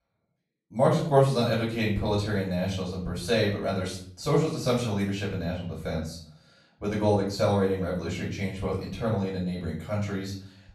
marx of course was not advocating proletarian nationalism per se but rather socialist assumption of leadership and national defense with the goal of accelerating revolutionary change both internally and in neighboring countries